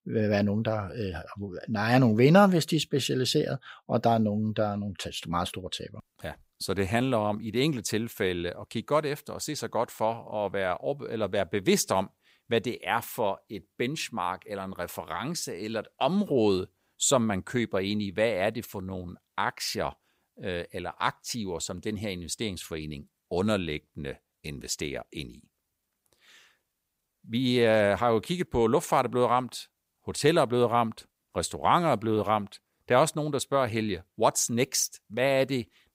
vil være nogen, der, nej, er nogle vinder, hvis de er specialiseret, og der er nogen, der er nogle t- meget store taber. Ja. Så det handler om i det enkelte tilfælde at kigge godt efter og se sig godt for at være, op- eller være bevidst om, hvad det er for et benchmark eller en reference eller et område, som man køber ind i. Hvad er det for nogle aktier øh, eller aktiver, som den her investeringsforening underliggende investerer ind i? Vi øh, har jo kigget på, at luftfart er blevet ramt, hoteller er blevet ramt, restauranter er blevet ramt. Der er også nogen, der spørger Helge, what's next? Hvad er det?